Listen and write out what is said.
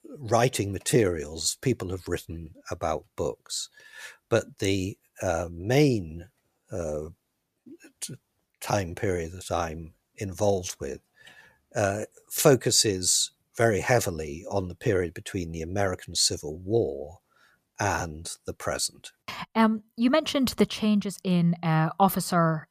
writing materials, people have written about books, but the uh, main uh, time period that I'm involved with uh, focuses very heavily on the period between the American Civil War. And the present. Um, you mentioned the changes in uh, officer